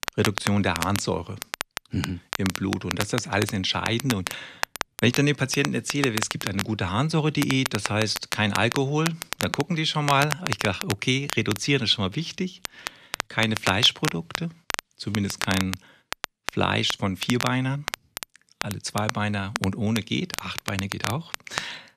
Reduktion der Harnsäure mhm. im Blut. Und das ist das alles entscheidend Und wenn ich dann den Patienten erzähle, es gibt eine gute Harnsäure-Diät, das heißt kein Alkohol, dann gucken die schon mal. Ich sage, okay, reduzieren ist schon mal wichtig. Keine Fleischprodukte, zumindest kein Fleisch von Vierbeinern. Alle Zweibeiner und ohne geht, Beine geht auch.